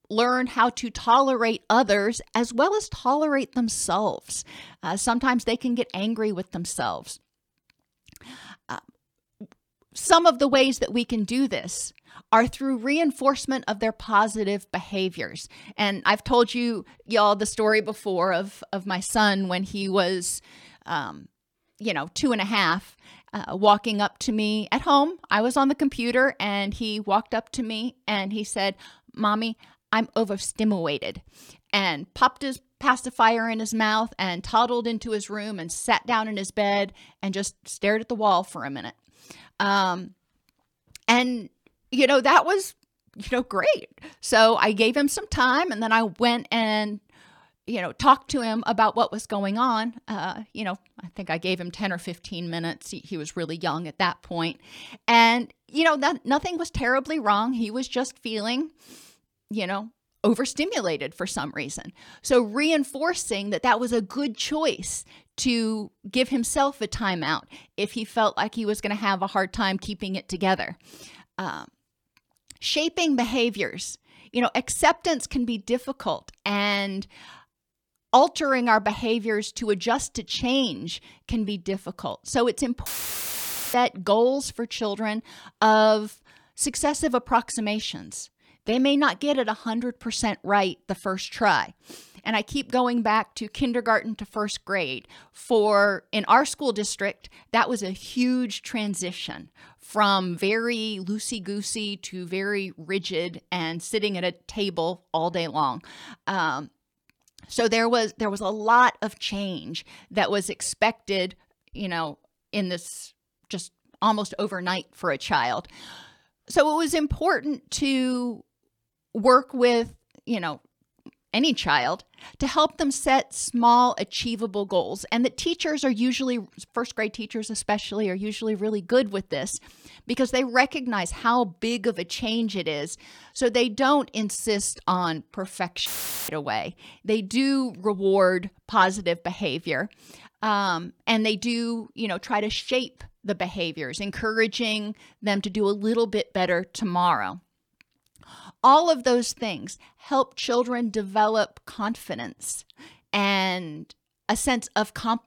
learn how to tolerate others as well as tolerate themselves. Uh, sometimes they can get angry with themselves. Uh, some of the ways that we can do this are through reinforcement of their positive behaviors. And I've told you y'all the story before of of my son when he was, um, you know, two and a half, uh, walking up to me at home. I was on the computer, and he walked up to me and he said, "Mommy, I'm overstimulated," and popped his pacifier in his mouth and toddled into his room and sat down in his bed and just stared at the wall for a minute. Um and you know that was you know great. So I gave him some time and then I went and you know talked to him about what was going on. Uh you know, I think I gave him 10 or 15 minutes. He, he was really young at that point. And you know that nothing was terribly wrong. He was just feeling you know overstimulated for some reason. So reinforcing that that was a good choice to give himself a timeout if he felt like he was going to have a hard time keeping it together uh, shaping behaviors you know acceptance can be difficult and altering our behaviors to adjust to change can be difficult so it's important set goals for children of successive approximations they may not get it 100% right the first try and i keep going back to kindergarten to first grade for in our school district that was a huge transition from very loosey goosey to very rigid and sitting at a table all day long um, so there was there was a lot of change that was expected you know in this just almost overnight for a child so it was important to work with you know any child to help them set small, achievable goals. And the teachers are usually, first grade teachers especially, are usually really good with this because they recognize how big of a change it is. So they don't insist on perfection right away. They do reward positive behavior um, and they do, you know, try to shape the behaviors, encouraging them to do a little bit better tomorrow all of those things help children develop confidence and a sense of